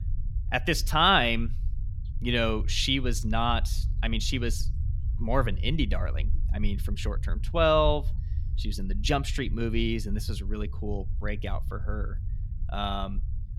At this time, you know she was not. I mean, she was. More of an indie darling. I mean, from Short Term 12, she was in the Jump Street movies, and this was a really cool breakout for her. Um,